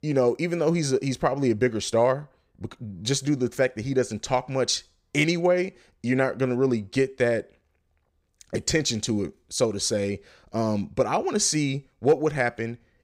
you know, even though he's a, he's probably a bigger star, just due to the fact that he doesn't talk much, anyway you're not going to really get that attention to it so to say um, but i want to see what would happen